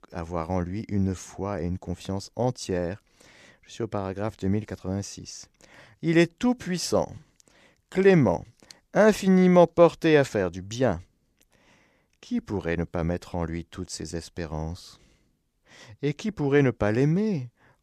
avoir en lui une foi et une confiance entière. Je suis au paragraphe 2086. Il est tout-puissant, clément, infiniment porté à faire du bien. Qui pourrait ne pas mettre en lui toutes ses espérances Et qui pourrait ne pas l'aimer